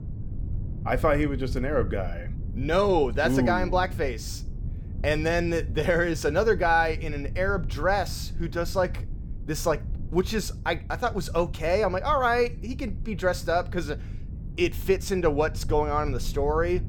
i thought he was just an arab guy no that's Ooh. a guy in blackface and then there is another guy in an arab dress who does like this like which is I, I thought was okay i'm like all right he can be dressed up because it fits into what's going on in the story